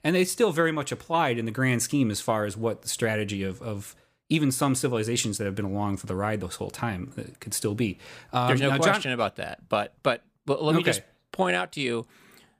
and they still very much applied in the grand scheme as far as what the strategy of of even some civilizations that have been along for the ride this whole time could still be. There's uh, no question John, about that. But but. But let me okay. just point out to you